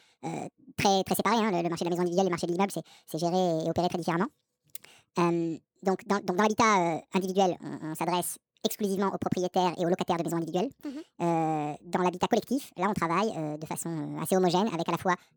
euh, très, très séparés. Hein. Le, le marché de la maison individuelle et le marché de l'immeuble, c'est, c'est géré et opéré très différemment. Euh, donc, dans, donc, dans l'habitat euh, individuel, on, on s'adresse exclusivement aux propriétaires et aux locataires de maisons individuelles. Mmh. Euh, dans l'habitat collectif, là on travaille euh, de façon assez homogène avec à la fois